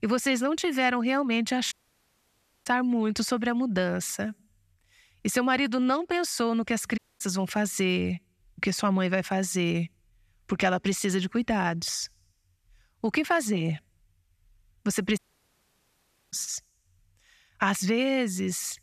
e vocês não tiveram realmente a conversar muito sobre a mudança. E seu marido não pensou no que as crianças vão fazer, o que sua mãe vai fazer, porque ela precisa de cuidados. O que fazer? Você precisa Deus. Às vezes,